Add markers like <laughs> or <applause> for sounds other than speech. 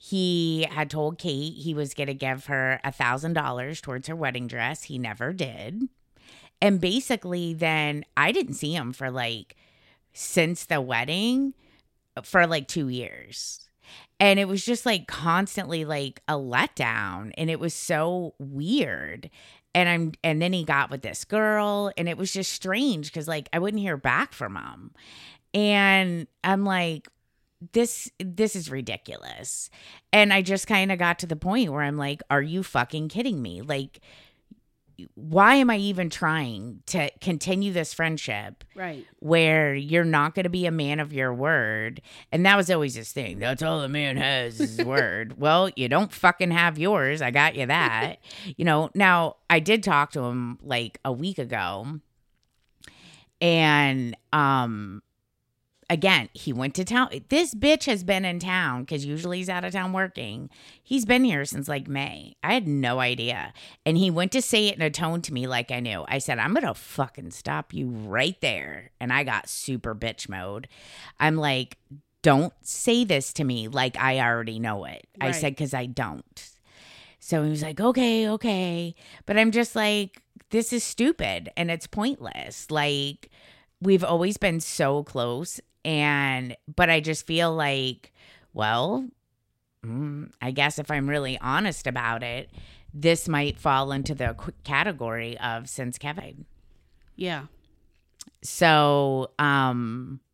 he had told kate he was gonna give her a thousand dollars towards her wedding dress he never did and basically then i didn't see him for like since the wedding for like 2 years. And it was just like constantly like a letdown and it was so weird. And I'm and then he got with this girl and it was just strange cuz like I wouldn't hear back from him. And I'm like this this is ridiculous. And I just kind of got to the point where I'm like are you fucking kidding me? Like why am i even trying to continue this friendship right where you're not going to be a man of your word and that was always his thing that's all a man has is his <laughs> word well you don't fucking have yours i got you that you know now i did talk to him like a week ago and um Again, he went to town. This bitch has been in town because usually he's out of town working. He's been here since like May. I had no idea. And he went to say it in a tone to me like I knew. I said, I'm going to fucking stop you right there. And I got super bitch mode. I'm like, don't say this to me like I already know it. Right. I said, because I don't. So he was like, okay, okay. But I'm just like, this is stupid and it's pointless. Like, we've always been so close and but i just feel like well i guess if i'm really honest about it this might fall into the category of sense Kevin. yeah so um